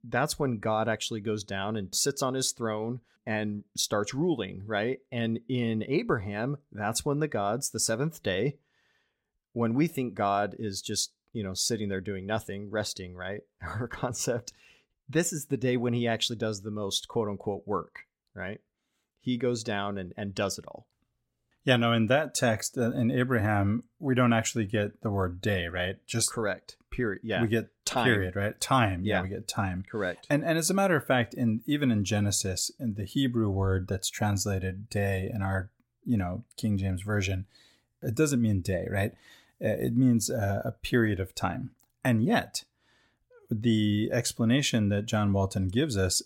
that's when God actually goes down and sits on his throne and starts ruling, right? And in Abraham, that's when the gods, the seventh day, when we think God is just, you know, sitting there doing nothing, resting, right? Our concept. This is the day when he actually does the most quote unquote work, right? He goes down and, and does it all. Yeah, no. In that text in Abraham, we don't actually get the word day, right? Just correct period. Yeah, we get time period, right? Time. Yeah, yeah we get time. Correct. And, and as a matter of fact, in even in Genesis, in the Hebrew word that's translated day in our you know King James version, it doesn't mean day, right? It means a, a period of time. And yet, the explanation that John Walton gives us,